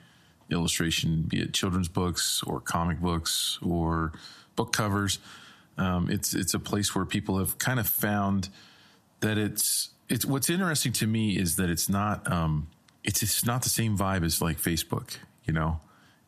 illustration, be it children's books or comic books or book covers. Um, it's it's a place where people have kind of found that it's it's what's interesting to me is that it's not um it's it's not the same vibe as like Facebook, you know?